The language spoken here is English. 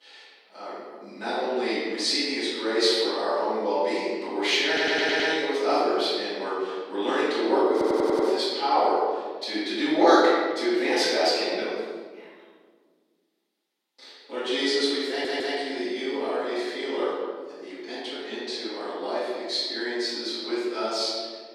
uh, not only receiving His grace for our own well being, but we're sharing it with others mm-hmm. and we're, we're learning to work with His power to, to do work to advance God's kingdom. Yeah. Lord Jesus, we thank you that you are a feeler and that you enter into our life experiences with us.